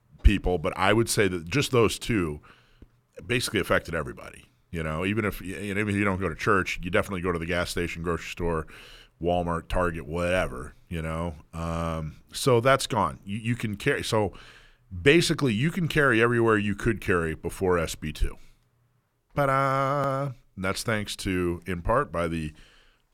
people but i would say that just those two basically affected everybody you know, even if, you know even if you don't go to church you definitely go to the gas station grocery store walmart target whatever you know um, so that's gone you, you can carry so basically you can carry everywhere you could carry before sb2 but uh that's thanks to in part by the